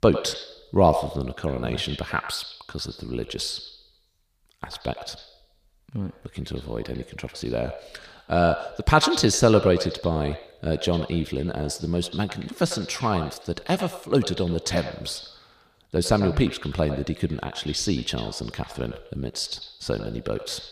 boat rather than a coronation, perhaps because of the religious aspect. Right. Looking to avoid any controversy there. Uh, the pageant is celebrated by uh, John Evelyn as the most magnificent triumph that ever floated on the Thames. Though Samuel Pepys complained that he couldn't actually see Charles and Catherine amidst so many boats.